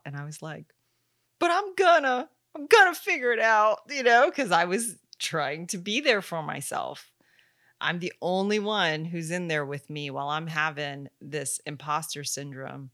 And I was like, But I'm going to, I'm going to figure it out, you know, because I was trying to be there for myself. I'm the only one who's in there with me while I'm having this imposter syndrome.